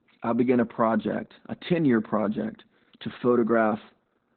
I began a project, a 10 year project, to photograph